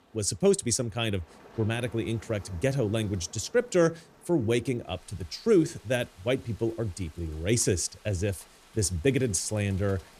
was supposed to be some kind of grammatically incorrect ghetto language descriptor for waking up to the truth that white people are deeply racist as if this bigoted slander